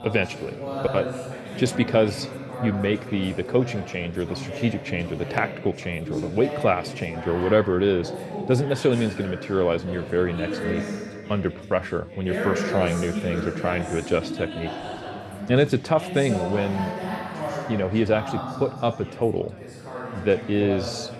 eventually but just because you make the the coaching change or the strategic change or the tactical change or the weight class change or whatever it is doesn't necessarily mean it's going to materialize in your very next meet under pressure when you're first trying new things or trying to adjust technique. And it's a tough thing when, you know, he has actually put up a total that is,